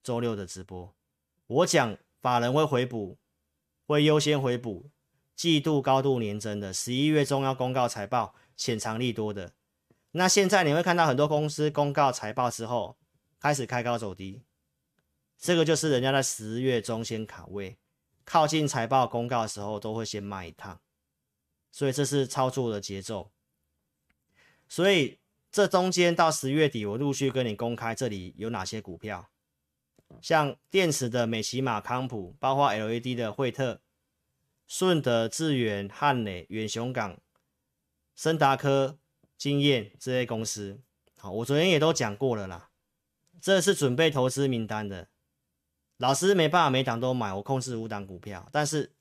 周六的直播，我讲法人会回补，会优先回补季度高度年增的，十一月中要公告财报、潜藏力多的。那现在你会看到很多公司公告财报之后开始开高走低，这个就是人家在十月中先卡位，靠近财报公告的时候都会先卖一趟，所以这是操作的节奏。所以这中间到十月底，我陆续跟你公开这里有哪些股票，像电池的美岐、马康普，包括 LED 的惠特、顺德、智远、汉磊、远雄港、森达科、金燕这些公司。好，我昨天也都讲过了啦，这是准备投资名单的。老师没办法每档都买，我控制五档股票，但是